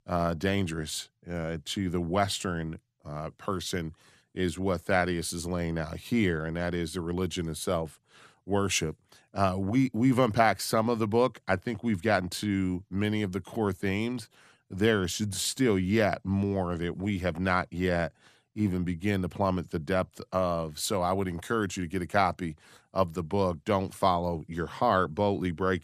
dangerous uh, to the Western uh, person is what Thaddeus is laying out here, and that is the religion of self worship. Uh, we, we've unpacked some of the book. I think we've gotten to many of the core themes. There is still yet more that we have not yet even begun to plummet the depth of. So I would encourage you to get a copy of the book, Don't Follow Your Heart, Boldly